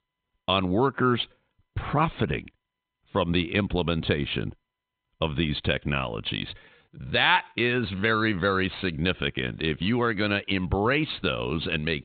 on workers profiting from the implementation of these technologies. That is very, very significant. If you are going to embrace those and